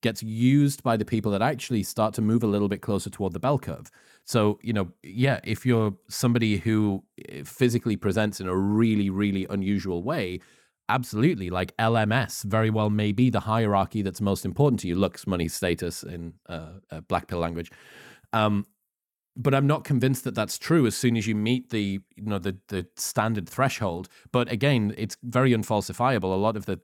gets used by the people that actually start to move a little bit closer toward the bell curve. So, you know, yeah, if you're somebody who physically presents in a really, really unusual way, absolutely, like LMS very well may be the hierarchy that's most important to you, lux, money, status in uh, uh, black pill language. Um, but I'm not convinced that that's true. As soon as you meet the you know the the standard threshold, but again, it's very unfalsifiable. A lot of the,